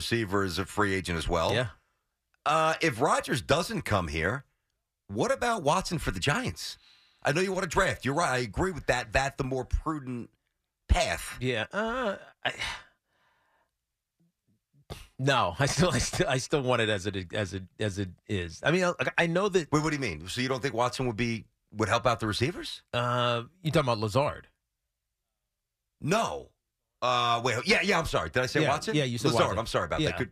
is a free agent as well. yeah uh, if Rodgers doesn't come here, what about Watson for the Giants? I know you want a draft. you're right. I agree with that. That's the more prudent path. yeah uh, I... no, I still, I, still, I still want it as it, as it as it is. I mean, I know that Wait, what do you mean? so you don't think Watson would be would help out the receivers? Uh, you're talking about Lazard. No, uh, wait. Yeah, yeah. I'm sorry. Did I say yeah. Watson? Yeah, you said Lazard. Watson. I'm sorry about yeah. that. Good,